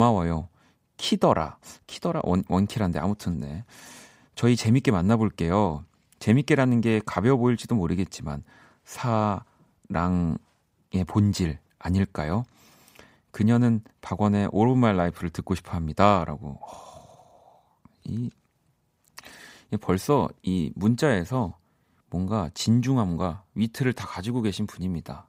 키더라. 키더라 원, 원키라인데 아무튼 네. 저희 재밌게 만나볼게요. 재밌게라는 게 가벼워 보일지도 모르겠지만, 사랑의 본질 아닐까요? 그녀는 박원의 All of My Life를 듣고 싶어 합니다. 라고이 어... 벌써 이 문자에서 뭔가 진중함과 위트를 다 가지고 계신 분입니다.